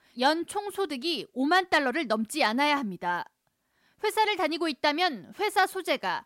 연 총소득이 5만 달러를 넘지 않아야 합니다. 회사를 다니고 있다면 회사 소재가